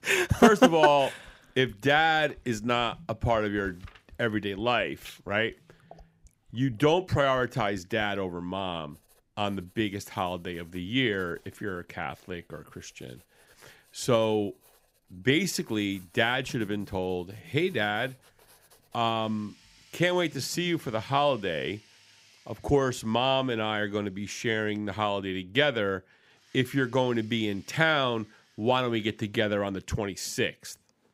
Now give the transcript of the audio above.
First of all, if dad is not a part of your everyday life, right? You don't prioritize dad over mom on the biggest holiday of the year if you're a Catholic or a Christian. So basically, dad should have been told, hey, dad. Um, can't wait to see you for the holiday. Of course, Mom and I are going to be sharing the holiday together. If you're going to be in town, why don't we get together on the 26th?